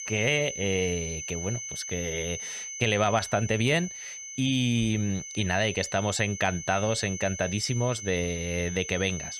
que, eh, que bueno, pues que, que le va bastante bien. Y, y nada, y que estamos encantados, encantadísimos de, de que vengas.